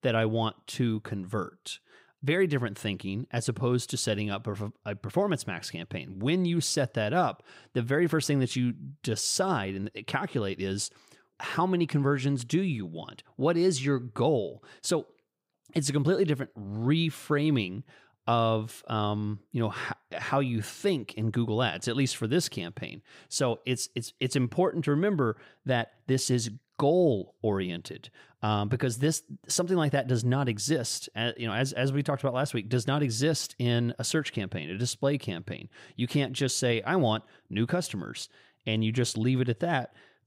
that I want to convert? Very different thinking as opposed to setting up a performance max campaign. When you set that up, the very first thing that you decide and calculate is how many conversions do you want? What is your goal? So it's a completely different reframing of um, you know how you think in Google Ads, at least for this campaign. So it's it's it's important to remember that this is. Goal-oriented, um, because this something like that does not exist. As, you know, as as we talked about last week, does not exist in a search campaign, a display campaign. You can't just say I want new customers, and you just leave it at that.